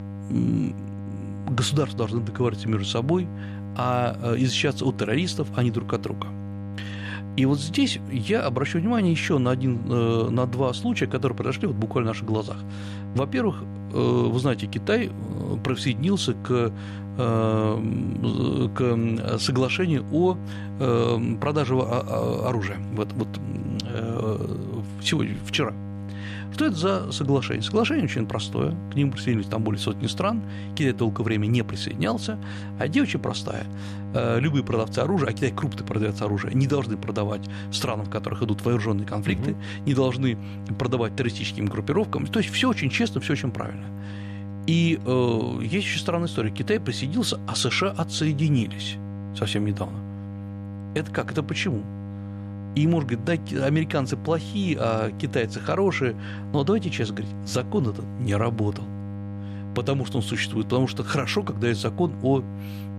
государство должны договориться между собой а и защищаться от террористов, а не друг от друга. И вот здесь я обращу внимание еще на, на два случая, которые произошли вот, буквально в наших глазах. Во-первых, вы знаете, Китай присоединился к, к соглашению о продаже оружия. Вот, вот сегодня, вчера. Что это за соглашение? Соглашение очень простое. К ним присоединились там более сотни стран. Китай долгое время не присоединялся. А идея очень простая: любые продавцы оружия, а Китай крупный продавец оружия, не должны продавать странам, в которых идут вооруженные конфликты, не должны продавать террористическим группировкам. То есть все очень честно, все очень правильно. И есть еще странная история. Китай присоединился, а США отсоединились совсем недавно. Это как? Это почему? и может говорить, да, американцы плохие, а китайцы хорошие, но давайте честно говорить, закон этот не работал, потому что он существует, потому что хорошо, когда есть закон о